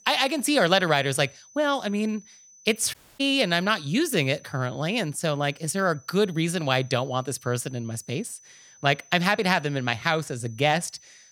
I, I can see our letter writers like well i mean it's free and i'm not using it currently and so like is there a good reason why i don't want this person in my space like i'm happy to have them in my house as a guest